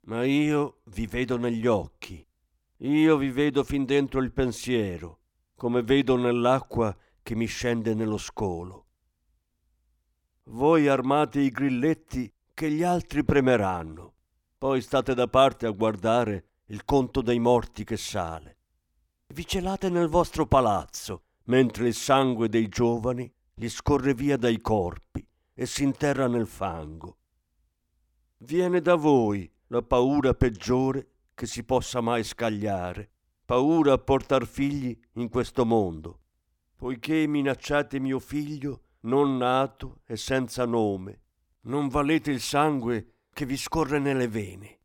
Ma io vi vedo negli occhi, io vi vedo fin dentro il pensiero, come vedo nell'acqua che mi scende nello scolo. Voi armate i grilletti, che gli altri premeranno. Poi state da parte a guardare il conto dei morti che sale. Vicelate nel vostro palazzo, mentre il sangue dei giovani gli scorre via dai corpi e si interra nel fango. Viene da voi la paura peggiore che si possa mai scagliare, paura a portar figli in questo mondo, poiché minacciate mio figlio non nato e senza nome. Non valete il sangue che vi scorre nelle vene.